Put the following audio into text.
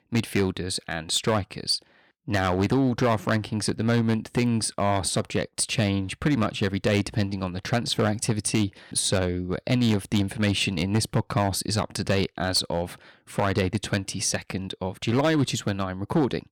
midfielders, and strikers. Now, with all draft rankings at the moment, things are subject to change pretty much every day depending on the transfer activity. So, any of the information in this podcast is up to date as of Friday, the 22nd of July, which is when I'm recording.